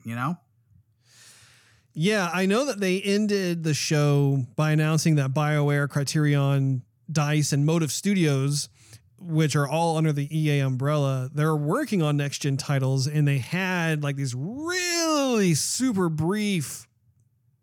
you know? Yeah, I know that they ended the show by announcing that BioWare, Criterion, DICE, and Motive Studios, which are all under the EA umbrella, they're working on next-gen titles, and they had like these really super brief